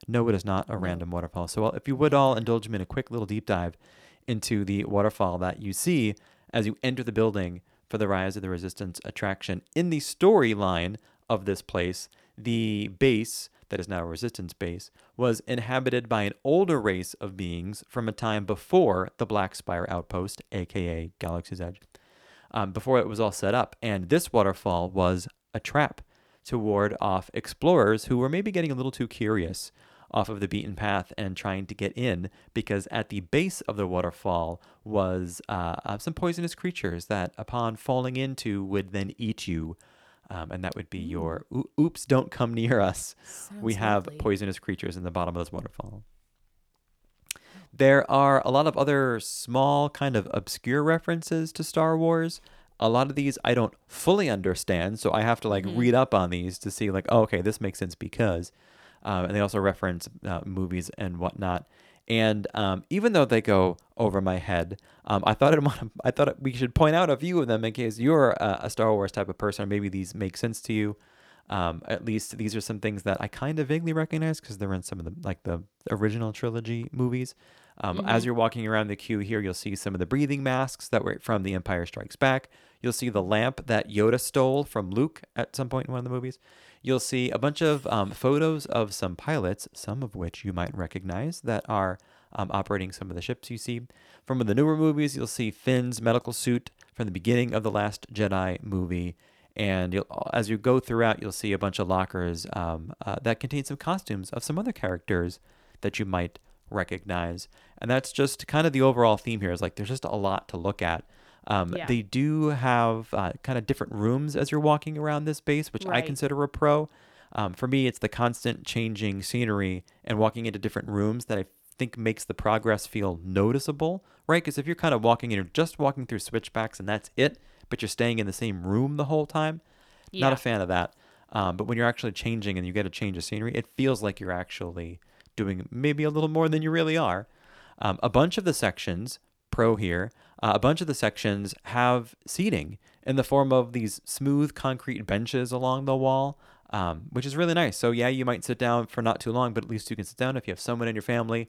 no. It is not a mm-hmm. random waterfall. So, well, if you would all indulge me in a quick little deep dive into the waterfall that you see as you enter the building. For the Rise of the Resistance attraction. In the storyline of this place, the base that is now a Resistance base was inhabited by an older race of beings from a time before the Black Spire Outpost, aka Galaxy's Edge, um, before it was all set up. And this waterfall was a trap to ward off explorers who were maybe getting a little too curious. Off of the beaten path and trying to get in, because at the base of the waterfall was uh, some poisonous creatures that, upon falling into, would then eat you. Um, and that would be your oops, don't come near us. Sounds we lovely. have poisonous creatures in the bottom of this waterfall. There are a lot of other small, kind of obscure references to Star Wars. A lot of these I don't fully understand, so I have to like mm-hmm. read up on these to see, like, oh, okay, this makes sense because. Uh, and they also reference uh, movies and whatnot. And um, even though they go over my head, um, I thought I'd want to, I thought we should point out a few of them in case you're a, a Star Wars type of person, or maybe these make sense to you. Um, at least these are some things that I kind of vaguely recognize because they're in some of the like the original trilogy movies. Um, mm-hmm. As you're walking around the queue here, you'll see some of the breathing masks that were from The Empire Strikes Back you'll see the lamp that yoda stole from luke at some point in one of the movies you'll see a bunch of um, photos of some pilots some of which you might recognize that are um, operating some of the ships you see from the newer movies you'll see finn's medical suit from the beginning of the last jedi movie and you'll, as you go throughout you'll see a bunch of lockers um, uh, that contain some costumes of some other characters that you might recognize and that's just kind of the overall theme here is like there's just a lot to look at um, yeah. They do have uh, kind of different rooms as you're walking around this base, which right. I consider a pro. Um, for me, it's the constant changing scenery and walking into different rooms that I think makes the progress feel noticeable, right? Because if you're kind of walking in, you're just walking through switchbacks and that's it, but you're staying in the same room the whole time, yeah. not a fan of that. Um, but when you're actually changing and you get a change of scenery, it feels like you're actually doing maybe a little more than you really are. Um, a bunch of the sections, pro here. Uh, a bunch of the sections have seating in the form of these smooth concrete benches along the wall, um, which is really nice. So, yeah, you might sit down for not too long, but at least you can sit down if you have someone in your family